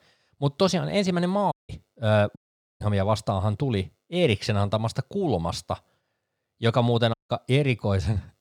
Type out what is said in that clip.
Mutta tosiaan ensimmäinen maali Nottinghamia vastaanhan tuli Eriksen antamasta kulmasta, joka muuten aika erikoisen